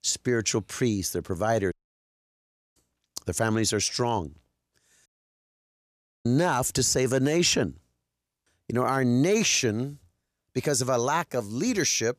spiritual priests they're providers their families are strong enough to save a nation you know our nation because of a lack of leadership